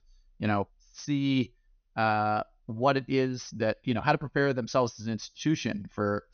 you know see uh, what it is that you know how to prepare themselves as an institution for